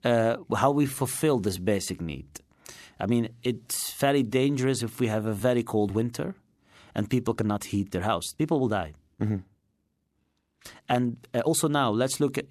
how we fulfill this basic need. i mean, it's very dangerous if we have a very cold winter and people cannot heat their house. people will die. Mm-hmm. and uh, also now, let's look